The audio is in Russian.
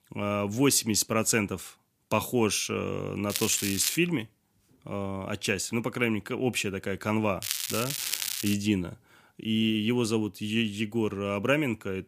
80% похож на то, что есть в фильме отчасти, ну, по крайней мере, общая такая канва, да, едина. И его зовут Егор Абраменко,